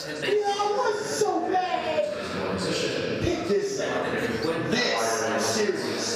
yeah, I wasn't so bad. Pick this up. This series